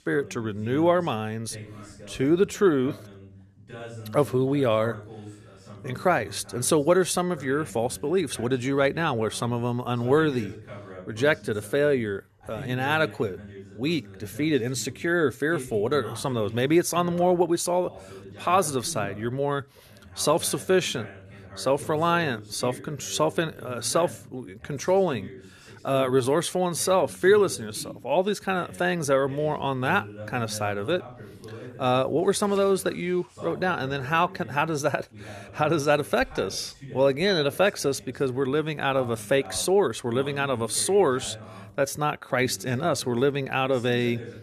to renew our minds to the truth of who we are in Christ. And so what are some of your false beliefs? What did you write down? Were some of them unworthy, rejected, a failure, uh, inadequate, weak, defeated, insecure, fearful? What are some of those? Maybe it's on the more what we saw, the positive side. You're more self-sufficient. Self-reliant, self, controlling uh, resourceful in self, fearless in yourself—all these kind of things that are more on that kind of side of it. Uh, what were some of those that you wrote down? And then how can how does that how does that affect us? Well, again, it affects us because we're living out of a fake source. We're living out of a source that's not Christ in us. We're living out of a